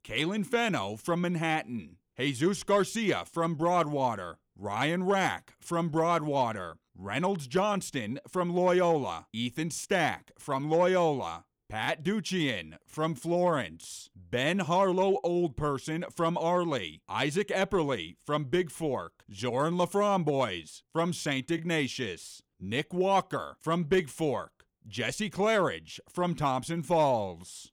kaylin fenno from manhattan jesus garcia from broadwater ryan rack from broadwater reynolds johnston from loyola ethan stack from loyola Pat Duchian from Florence. Ben Harlow Person from Arley. Isaac Epperly from Big Fork. Jordan boys from St. Ignatius. Nick Walker from Big Fork. Jesse Claridge from Thompson Falls.